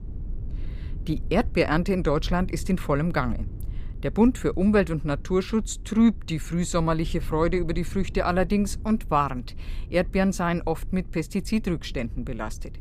Die Erdbeerernte in Deutschland ist in vollem Gange. Der Bund für Umwelt und Naturschutz trübt die frühsommerliche Freude über die Früchte allerdings und warnt, Erdbeeren seien oft mit Pestizidrückständen belastet.